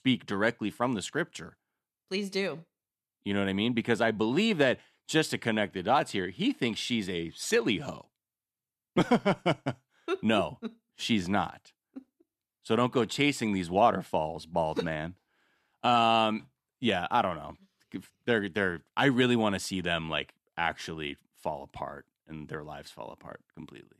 directly from the Scripture, please do. You know what I mean? Because I believe that just to connect the dots here, he thinks she's a silly hoe. no, she's not. So don't go chasing these waterfalls, bald man. Um, yeah, I don't know. they they I really want to see them like actually fall apart and their lives fall apart completely